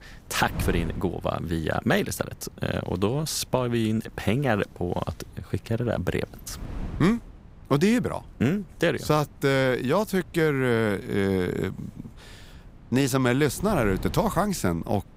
tack för din gåva via mejl istället. Och då sparar vi in pengar på att skicka det där brevet. Mm. Och det är ju bra. Mm, det är det. Så att, eh, jag tycker, eh, eh, ni som är lyssnare här ute, ta chansen och eh,